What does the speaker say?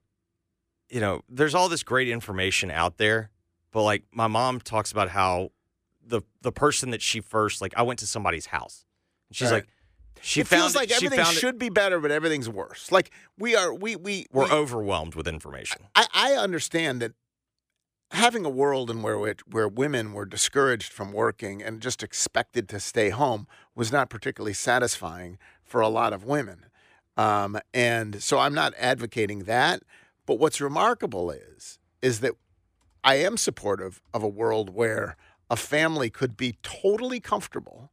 You know, there is all this great information out there, but like my mom talks about how the the person that she first like I went to somebody's house. She's right. like, she it found feels it. like everything should it. be better, but everything's worse. Like we are, we, we we're we, overwhelmed with information. I, I understand that having a world in where, where women were discouraged from working and just expected to stay home was not particularly satisfying for a lot of women. Um, and so I'm not advocating that, but what's remarkable is, is that I am supportive of a world where a family could be totally comfortable.